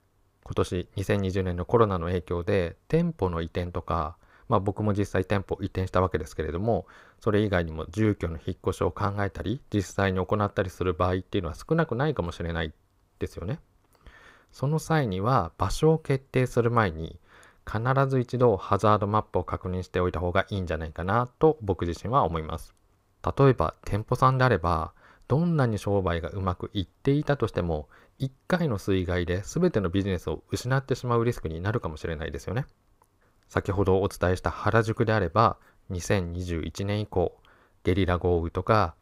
今年二千二十年のコロナの影響で店舗の移転とか、まあ僕も実際店舗移転したわけですけれども、それ以外にも住居の引っ越しを考えたり、実際に行ったりする場合っていうのは少なくないかもしれないですよね。その際には場所を決定する前に、必ず一度ハザードマップを確認しておいた方がいいんじゃないかなと僕自身は思います。例えば店舗さんであれば、どんなに商売がうまくいっていたとしても、一回の水害で全てのビジネスを失ってしまうリスクになるかもしれないですよね先ほどお伝えした原宿であれば2021年以降ゲリラ豪雨とか